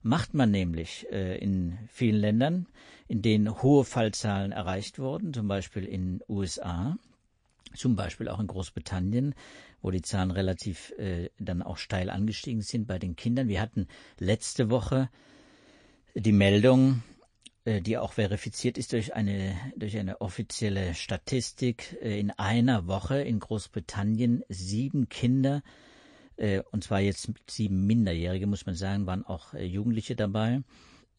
macht man nämlich äh, in vielen Ländern, in denen hohe Fallzahlen erreicht wurden, zum Beispiel in den USA, zum Beispiel auch in Großbritannien, wo die Zahlen relativ äh, dann auch steil angestiegen sind bei den Kindern. Wir hatten letzte Woche die Meldung, die auch verifiziert ist durch eine, durch eine offizielle Statistik. In einer Woche in Großbritannien sieben Kinder, und zwar jetzt sieben Minderjährige, muss man sagen, waren auch Jugendliche dabei,